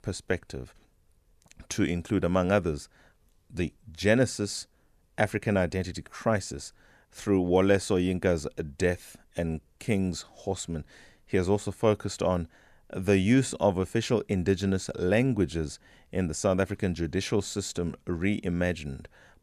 perspective, to include, among others, the Genesis... African identity crisis through Wole Soyinka's death and King's Horseman. He has also focused on the use of official indigenous languages in the South African judicial system. Reimagined,